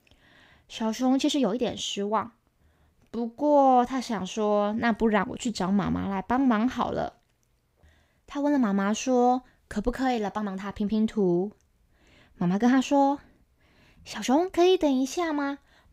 小熊其实有一点失望，不过他想说：“那不然我去找妈妈来帮忙好了。”他问了妈妈说：“可不可以来帮忙他拼拼图？”妈妈跟他说：“小熊，可以等一下吗？